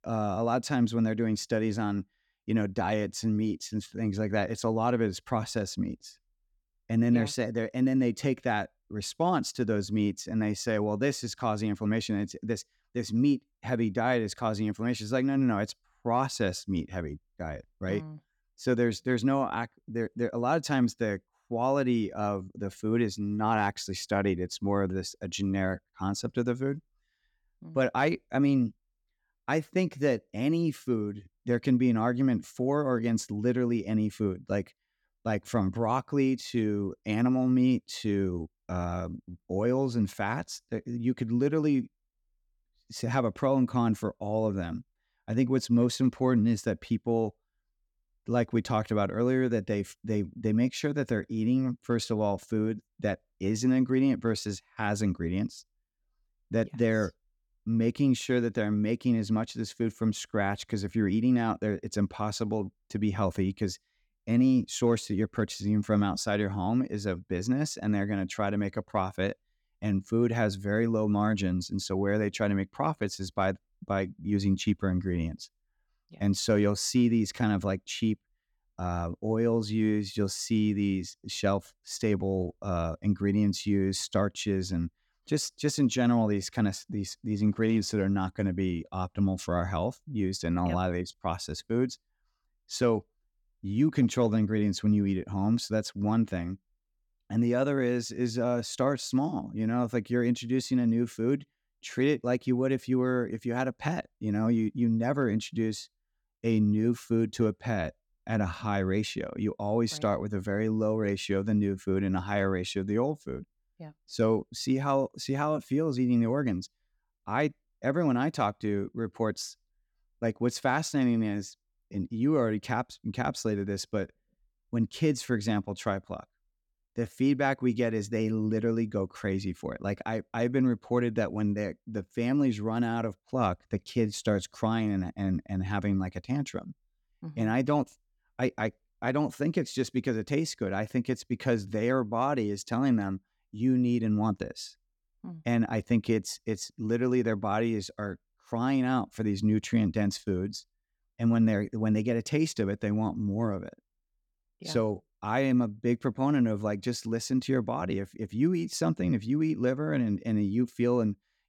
a lot of times when they're doing studies on you know diets and meats and things like that, it's a lot of it is processed meats. And then yeah. they're say and then they take that response to those meats and they say, well, this is causing inflammation. it's this this meat heavy diet is causing inflammation it's like no no no it's processed meat heavy diet right mm. so there's there's no act there there a lot of times the quality of the food is not actually studied it's more of this a generic concept of the food mm. but i i mean i think that any food there can be an argument for or against literally any food like like from broccoli to animal meat to uh oils and fats you could literally to have a pro and con for all of them. I think what's most important is that people, like we talked about earlier, that they they, they make sure that they're eating first of all, food that is an ingredient versus has ingredients. that yes. they're making sure that they're making as much of this food from scratch because if you're eating out there it's impossible to be healthy because any source that you're purchasing from outside your home is a business and they're gonna try to make a profit. And food has very low margins, and so where they try to make profits is by by using cheaper ingredients. Yeah. And so you'll see these kind of like cheap uh, oils used. You'll see these shelf stable uh, ingredients used, starches, and just just in general, these kind of these these ingredients that are not going to be optimal for our health used in yep. a lot of these processed foods. So you control the ingredients when you eat at home. So that's one thing and the other is is uh start small you know if like you're introducing a new food treat it like you would if you were if you had a pet you know you you never introduce a new food to a pet at a high ratio you always right. start with a very low ratio of the new food and a higher ratio of the old food Yeah. so see how see how it feels eating the organs i everyone i talk to reports like what's fascinating is and you already caps encapsulated this but when kids for example try pluck the feedback we get is they literally go crazy for it. Like I I've been reported that when the the families run out of pluck, the kid starts crying and, and, and having like a tantrum. Mm-hmm. And I don't I, I I don't think it's just because it tastes good. I think it's because their body is telling them, you need and want this. Mm-hmm. And I think it's it's literally their bodies are crying out for these nutrient dense foods. And when they're when they get a taste of it, they want more of it. Yeah. So I am a big proponent of like just listen to your body if, if you eat something if you eat liver and and you feel